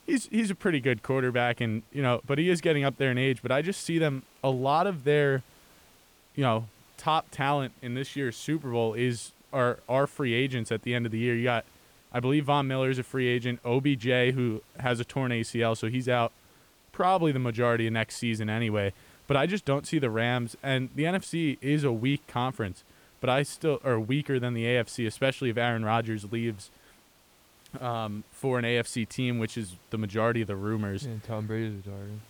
he's he's a pretty good quarterback and you know, but he is getting up there in age, but I just see them a lot of their, you know, top talent in this year's Super Bowl is are our, our free agents at the end of the year. You got I believe Von Miller is a free agent, OBJ, who has a torn ACL, so he's out probably the majority of next season anyway. But I just don't see the Rams and the NFC is a weak conference. But I still are weaker than the AFC, especially if Aaron Rodgers leaves um, for an AFC team, which is the majority of the rumors. And Tom Brady's